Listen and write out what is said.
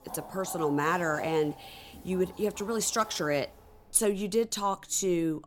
it's a personal matter, and you would you have to really structure it. So you did talk to